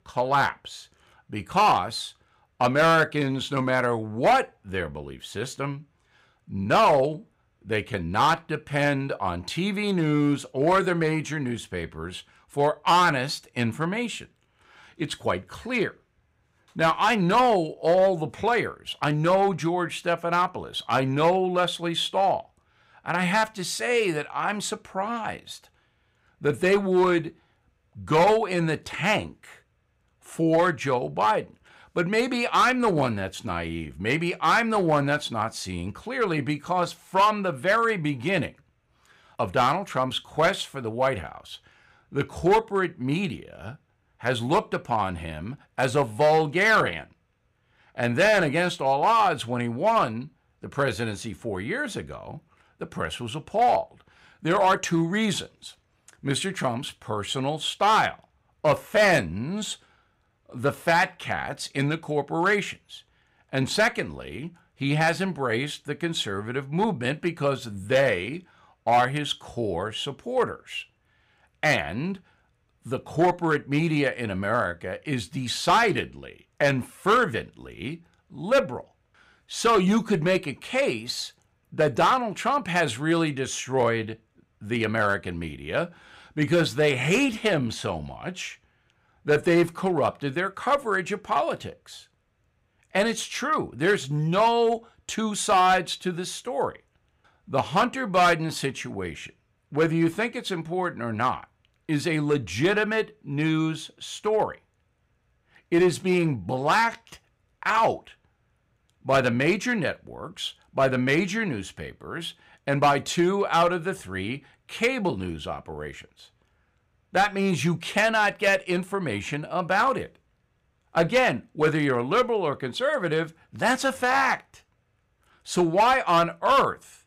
collapse because Americans, no matter what their belief system, know. They cannot depend on TV news or the major newspapers for honest information. It's quite clear. Now, I know all the players. I know George Stephanopoulos. I know Leslie Stahl. And I have to say that I'm surprised that they would go in the tank for Joe Biden. But maybe I'm the one that's naive. Maybe I'm the one that's not seeing clearly because from the very beginning of Donald Trump's quest for the White House, the corporate media has looked upon him as a vulgarian. And then, against all odds, when he won the presidency four years ago, the press was appalled. There are two reasons. Mr. Trump's personal style offends. The fat cats in the corporations. And secondly, he has embraced the conservative movement because they are his core supporters. And the corporate media in America is decidedly and fervently liberal. So you could make a case that Donald Trump has really destroyed the American media because they hate him so much. That they've corrupted their coverage of politics. And it's true. There's no two sides to this story. The Hunter Biden situation, whether you think it's important or not, is a legitimate news story. It is being blacked out by the major networks, by the major newspapers, and by two out of the three cable news operations. That means you cannot get information about it. Again, whether you're a liberal or conservative, that's a fact. So, why on earth,